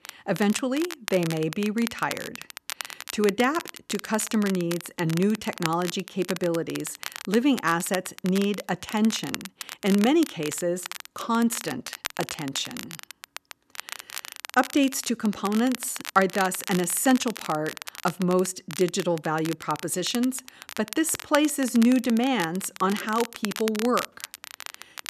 Eventually, they may be retired. To adapt to customer needs and new technology capabilities, living assets need attention, in many cases, constant attention. Updates to components are thus an essential part of most digital value propositions, but this places new demands on how people work.